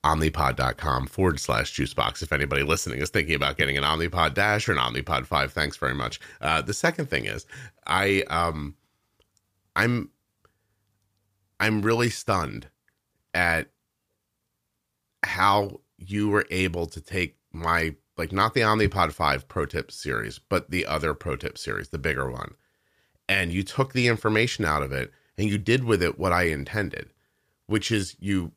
omnipod.com forward slash juice box. If anybody listening is thinking about getting an omnipod dash or an omnipod five, thanks very much. Uh, the second thing is, I um I'm I'm really stunned at how you were able to take my like not the omnipod 5 pro tip series, but the other pro tip series, the bigger one. And you took the information out of it and you did with it what I intended, which is you